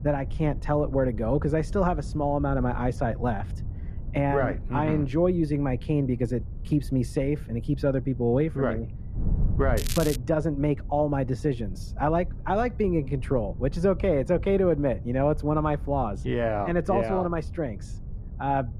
that i can't tell it where to go because i still have a small amount of my eyesight left and right. mm-hmm. i enjoy using my cane because it keeps me safe and it keeps other people away from right. me right but it doesn't make all my decisions i like i like being in control which is okay it's okay to admit you know it's one of my flaws yeah and it's also yeah. one of my strengths uh,